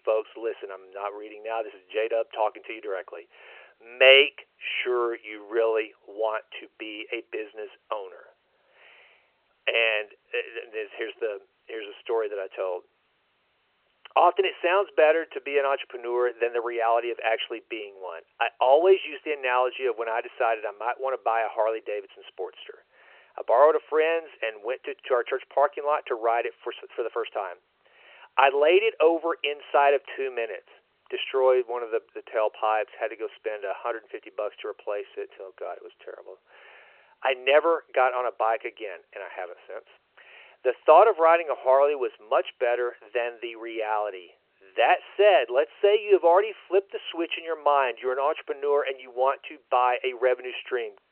folks. Listen, I'm not reading now. This is J Dub talking to you directly. Make sure you really want to be a business owner. And this, here's the here's a story that I told. Often it sounds better to be an entrepreneur than the reality of actually being one. I always use the analogy of when I decided I might want to buy a Harley Davidson Sportster. I borrowed a friend's and went to, to our church parking lot to ride it for, for the first time. I laid it over inside of two minutes, destroyed one of the, the tail pipes, had to go spend 150 bucks to replace it. Oh God, it was terrible. I never got on a bike again, and I haven't since. The thought of riding a Harley was much better than the reality. That said, let's say you have already flipped the switch in your mind. You're an entrepreneur and you want to buy a revenue stream.